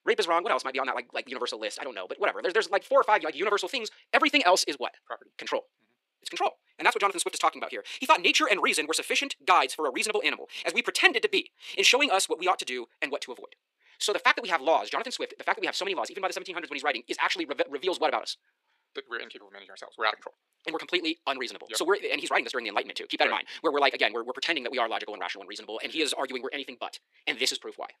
rape is wrong what else might be on that like like universal list i don't know but whatever there's there's like four or five like universal things everything else is what. property control mm-hmm. it's control and that's what jonathan swift is talking about here he thought nature and reason were sufficient guides for a reasonable animal as we pretended to be in showing us what we ought to do and what to avoid so the fact that we have laws jonathan swift the fact that we have so many laws even by the 1700s when he's writing is actually re- reveals what about us that we're incapable of managing ourselves we're out of control and we're completely unreasonable yeah. so we're and he's writing this during the enlightenment too keep that right. in mind where we're like again we're, we're pretending that we are logical and rational and reasonable and he yeah. is arguing we're anything but and this is proof why